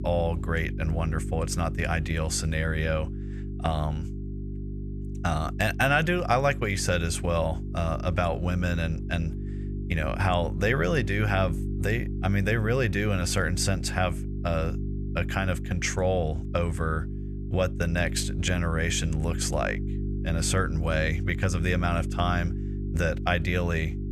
all great and wonderful it's not the ideal scenario um uh and and i do i like what you said as well uh, about women and and you know how they really do have they i mean they really do in a certain sense have a a kind of control over what the next generation looks like in a certain way because of the amount of time that ideally